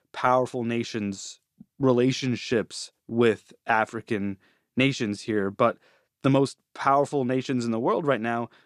powerful nations' relationships with African nations here, but the most powerful nations in the world right now,